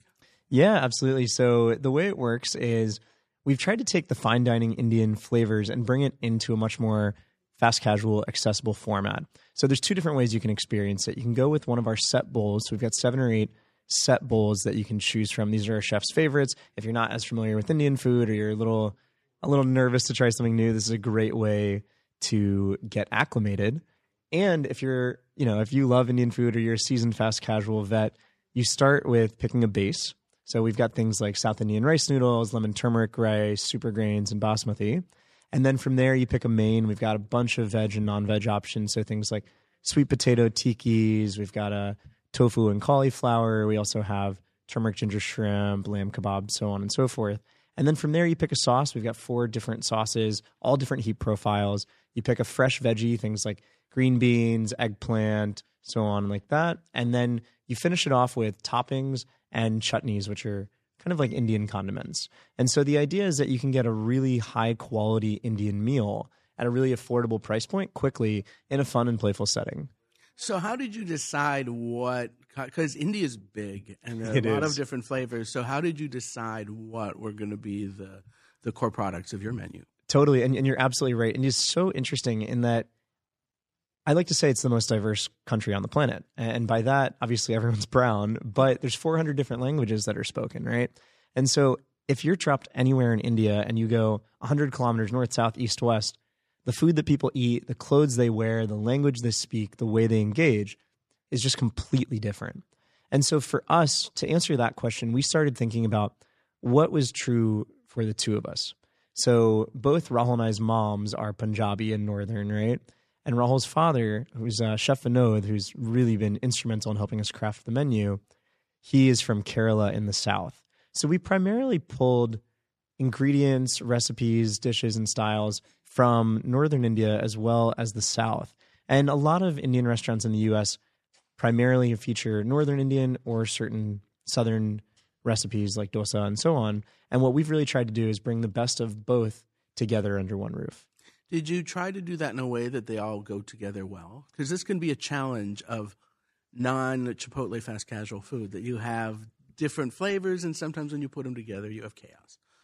yeah absolutely so the way it works is We've tried to take the fine dining Indian flavors and bring it into a much more fast casual accessible format. So there's two different ways you can experience it. You can go with one of our set bowls. So we've got seven or eight set bowls that you can choose from. These are our chef's favorites. If you're not as familiar with Indian food or you're a little a little nervous to try something new, this is a great way to get acclimated. And if you're you know if you love Indian food or you're a seasoned fast casual vet, you start with picking a base. So we've got things like South Indian rice noodles, lemon turmeric, rice, super grains, and basmati. And then from there you pick a main. We've got a bunch of veg and non-veg options. So things like sweet potato tikis, we've got a tofu and cauliflower. We also have turmeric, ginger shrimp, lamb kebab, so on and so forth. And then from there you pick a sauce. We've got four different sauces, all different heat profiles. You pick a fresh veggie, things like green beans, eggplant, so on like that. And then you finish it off with toppings. And chutneys, which are kind of like Indian condiments, and so the idea is that you can get a really high quality Indian meal at a really affordable price point quickly in a fun and playful setting so how did you decide what because India is big and there's a lot is. of different flavors, so how did you decide what were going to be the the core products of your menu totally and, and you 're absolutely right, and it's so interesting in that i like to say it's the most diverse country on the planet and by that obviously everyone's brown but there's 400 different languages that are spoken right and so if you're trapped anywhere in india and you go 100 kilometers north south east west the food that people eat the clothes they wear the language they speak the way they engage is just completely different and so for us to answer that question we started thinking about what was true for the two of us so both rahul and i's moms are punjabi and northern right and Rahul's father, who's uh, Chef Vinod, who's really been instrumental in helping us craft the menu, he is from Kerala in the South. So we primarily pulled ingredients, recipes, dishes, and styles from Northern India as well as the South. And a lot of Indian restaurants in the US primarily feature Northern Indian or certain Southern recipes like dosa and so on. And what we've really tried to do is bring the best of both together under one roof. Did you try to do that in a way that they all go together well? Because this can be a challenge of non Chipotle fast casual food that you have different flavors, and sometimes when you put them together, you have chaos.